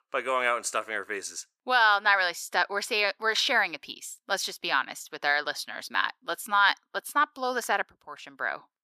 by going out and stuffing our faces. Well, not really stuff we're, sa- we're sharing a piece. Let's just be honest with our listeners, Matt. Let's not let's not blow this out of proportion, bro.